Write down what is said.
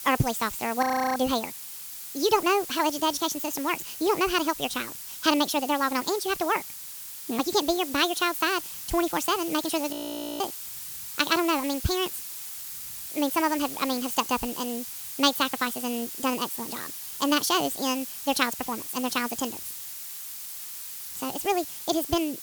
are a police officer or whatever, you do hair, you don't know how ed- the education system works. You don't know how to help your child, how to make sure that they're logging on, and you have to work. Like you can't be your by your child's side, twenty four seven, making sure they're doing do. I I don't know. I mean, parents. I mean, some of them have. I mean, have stepped up and and made sacrifices and done an excellent job, and that shows in their child's performance and their child's attendance. So it's really it has been